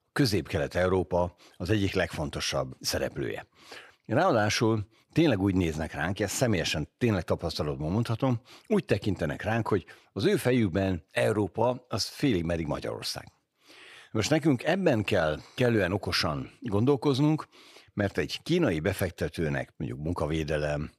a közép-kelet-Európa az egyik legfontosabb szereplője. Ráadásul tényleg úgy néznek ránk, ezt személyesen tényleg tapasztalatban mondhatom, úgy tekintenek ránk, hogy az ő fejükben Európa az félig meddig Magyarország. Most nekünk ebben kell kellően okosan gondolkoznunk, mert egy kínai befektetőnek mondjuk munkavédelem,